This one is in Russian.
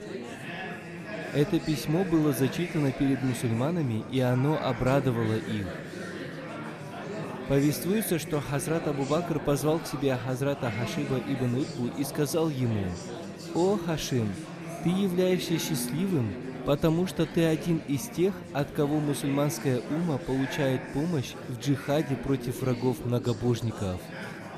Это письмо было зачитано перед мусульманами, и оно обрадовало их. Повествуется, что Хазрат Абу Бакр позвал к себе Хазрата Хашиба ибн Удбу и сказал ему, «О, Хашим, ты являешься счастливым, потому что ты один из тех, от кого мусульманская ума получает помощь в джихаде против врагов многобожников.